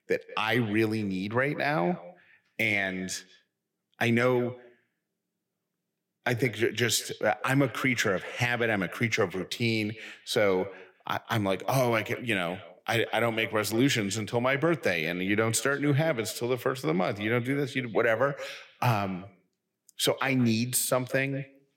that I really need right now. and I know. I think just I'm a creature of habit. I'm a creature of routine. So I, I'm like, oh, I can, you know I, I don't make resolutions until my birthday, and you don't start new habits till the first of the month. You don't do this, you do whatever. Um, so I need something